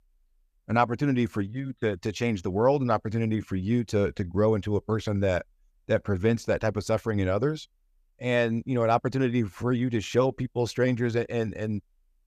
an opportunity for you to, to change the world an opportunity for you to to grow into a person that that prevents that type of suffering in others and you know an opportunity for you to show people strangers and and